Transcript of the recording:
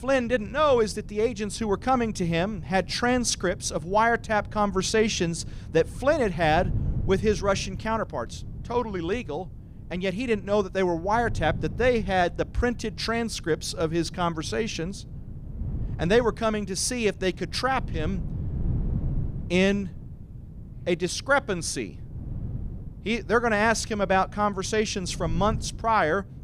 didn't know is that the agents who were coming to him had transcripts of wiretap conversations that flynn had had with his russian counterparts totally legal and yet he didn't know that they were wiretapped that they had the printed transcripts of his conversations and they were coming to see if they could trap him in a discrepancy he, they're going to ask him about conversations from months prior